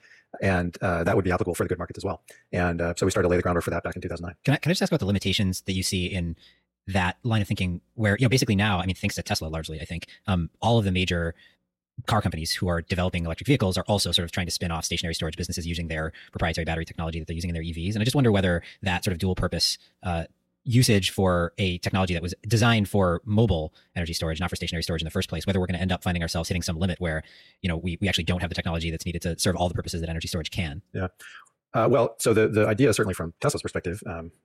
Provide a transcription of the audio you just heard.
And uh, that would be applicable for the good markets as well. And uh, so we started to lay the groundwork for that back in two thousand and nine. can i can I just ask about the limitations that you see in that line of thinking where you know basically now, I mean, thanks to Tesla largely, I think, um all of the major, Car companies who are developing electric vehicles are also sort of trying to spin off stationary storage businesses using their proprietary battery technology that they're using in their EVs. And I just wonder whether that sort of dual purpose uh, usage for a technology that was designed for mobile energy storage, not for stationary storage in the first place, whether we're going to end up finding ourselves hitting some limit where. You know we we actually don't have the technology that's needed to serve all the purposes that energy storage can yeah uh, well so the the idea certainly from Tesla's perspective